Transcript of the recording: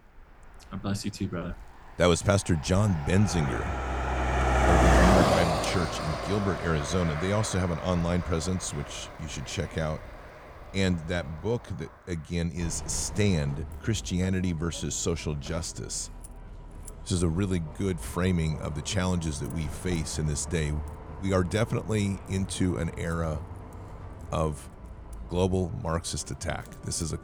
I bless you too, brother. That was Pastor John Benzinger of Redeemer Bible Church in Gilbert, Arizona. They also have an online presence which you should check out. And that book that again is Stand, Christianity versus Social Justice. This is a really good framing of the challenges that we face in this day. We are definitely into an era of global Marxist attack. This is a